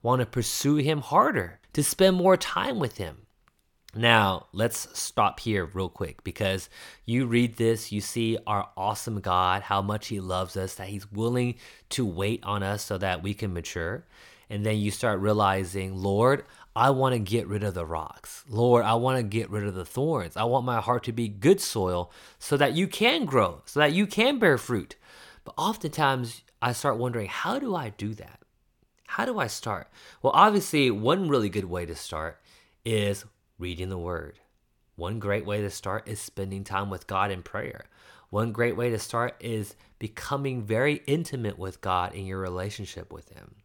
want to pursue him harder to spend more time with him. Now, let's stop here real quick because you read this, you see our awesome God, how much He loves us, that He's willing to wait on us so that we can mature. And then you start realizing, Lord, I want to get rid of the rocks. Lord, I want to get rid of the thorns. I want my heart to be good soil so that you can grow, so that you can bear fruit. But oftentimes, I start wondering, how do I do that? How do I start? Well, obviously, one really good way to start is. Reading the Word. One great way to start is spending time with God in prayer. One great way to start is becoming very intimate with God in your relationship with Him.